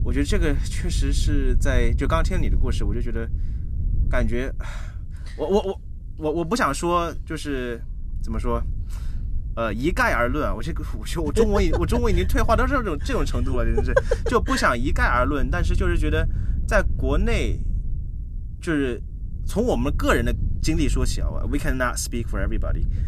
我觉得这个确实是在就刚刚听你的故事，我就觉得。感觉，我我我我我不想说，就是怎么说，呃，一概而论啊。我这个，我就我中文已我中文已经退化到这种 这种程度了，真是就不想一概而论。但是就是觉得在国内，就是从我们个人的经历说起啊。We cannot speak for everybody。嗯